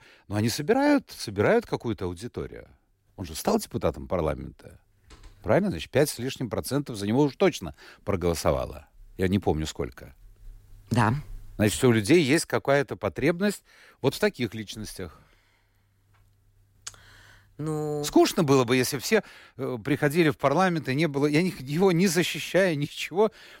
но они собирают, собирают какую-то аудиторию. Он же стал депутатом парламента. Правильно? Значит, 5 с лишним процентов за него уж точно проголосовало. Я не помню, сколько. Да. Значит, у людей есть какая-то потребность вот в таких личностях. Но... Скучно было бы, если бы все приходили в парламент и не было. Я его не защищаю, ничего.